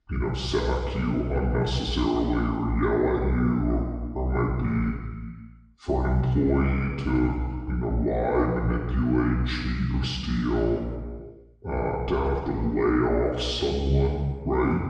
you know, sack you unnecessarily or yell at you or whatever it might be, for an employee to, you know, lie, manipulate, cheat, or steal. Uh, to have to lay off someone, right,